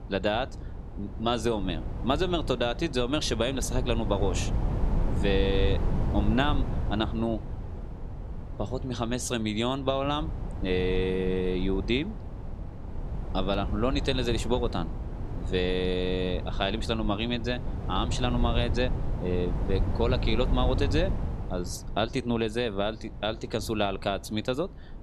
לדעת מה זה אומר? מה זה אומר תודעתית? זה אומר שבאים לשחק לנו בראש. ואומנם אנחנו פחות מ-15 מיליון בעולם אה, יהודים, אבל אנחנו לא ניתן לזה לשבור אותנו. והחיילים שלנו מראים את זה, העם שלנו מראה את זה, אה, וכל הקהילות מראות את זה, אז אל תיתנו לזה ואל תיכנסו להלקה העצמית הזאת, אה,